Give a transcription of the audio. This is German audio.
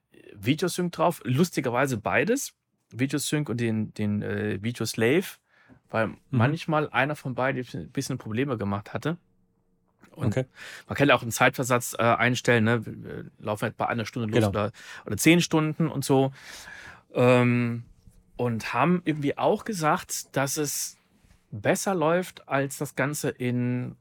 Videosync drauf. Lustigerweise beides. Videosync und den, den, äh, Videoslave, weil mhm. manchmal einer von beiden ein bisschen Probleme gemacht hatte. Und okay. Man kann ja auch einen Zeitversatz äh, einstellen, ne. Wir laufen halt bei einer Stunde los genau. oder, oder zehn Stunden und so. Ähm, und haben irgendwie auch gesagt, dass es besser läuft, als das Ganze in,